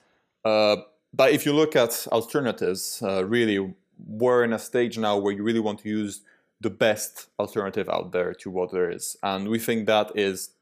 Uh, but if you look at alternatives, uh, really, we're in a stage now where you really want to use the best alternative out there to what there is. And we think that is